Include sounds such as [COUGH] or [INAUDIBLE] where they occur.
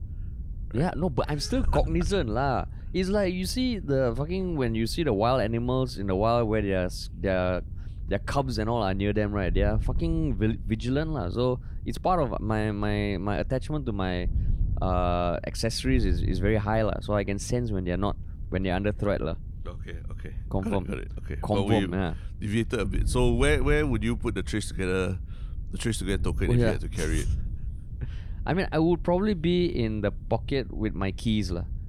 yeah no, but I'm still cognizant lah, [LAUGHS] la. it's like, you see the fucking, when you see the wild animals in the wild, where they are, their cubs and all are near them right, they are fucking vigilant lah, so it's part of my, my, my attachment to my uh accessories is, is very high la. so I can sense when they're not when they're under threat la. Okay, okay. Confirm it. Okay. Confirm. Yeah. Deviated a bit. So where, where would you put the trace together the trace together token oh, yeah. if you had to carry it? [LAUGHS] I mean I would probably be in the pocket with my keys la.